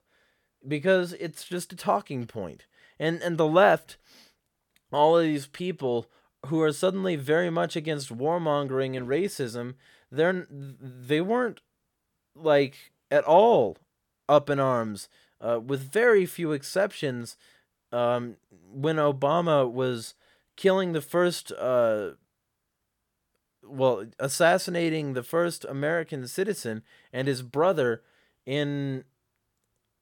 because it's just a talking point. And, and the left, all of these people who are suddenly very much against warmongering and racism, they are they weren't like. At all up in arms, uh, with very few exceptions, um, when Obama was killing the first, uh, well, assassinating the first American citizen and his brother in